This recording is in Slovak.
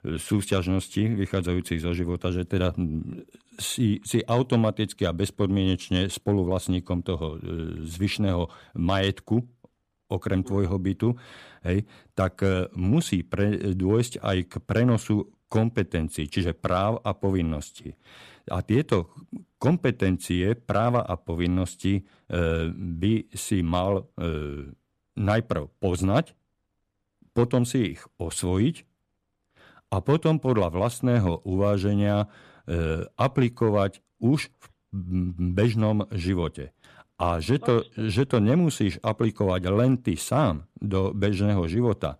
e, súťažností vychádzajúcich zo života, že teda si, si automaticky a bezpodmienečne spoluvlastníkom toho e, zvyšného majetku okrem tvojho bytu, hej, tak musí pre, dôjsť aj k prenosu kompetencií, čiže práv a povinností. A tieto kompetencie, práva a povinnosti by si mal najprv poznať, potom si ich osvojiť a potom podľa vlastného uváženia aplikovať už v bežnom živote. A že to, že to nemusíš aplikovať len ty sám do bežného života